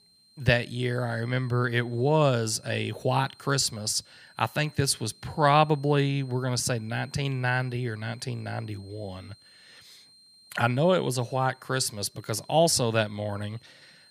that year, I remember it was a white Christmas. I think this was probably we're going to say 1990 or 1991. I know it was a white Christmas because also that morning